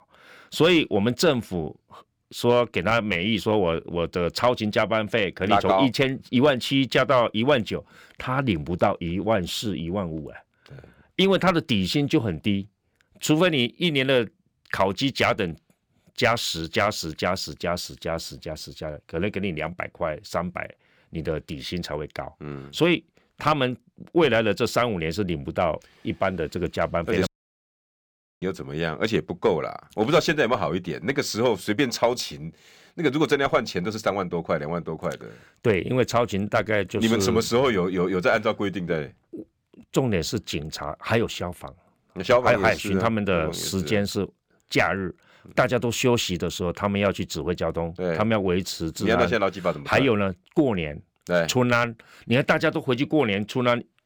。所以，我们政府说给他免疫，说我我的超勤加班费可以从一千一万七加到一万九，他领不到一万四、一万五哎、欸。对，因为他的底薪就很低。除非你一年的考绩甲等，加十加十加十加十加十加十加，可能给你两百块三百，300, 你的底薪才会高。嗯，所以他们未来的这三五年是领不到一般的这个加班费的。而领又怎么样？而且也不够啦！我不知道现在有没有好一点。那个时候随便超勤，那个如果真的要换钱，都是三万多块两万多块的。对，因为超勤大概就是你们什么时候有有有在按照规定在？重点是警察还有消防。还海巡他们的时间是假日、嗯，大家都休息的时候，他们要去指挥交通，嗯、他们要维持治安要要。还有呢，过年，对，春安，你看大家都回去过年，春安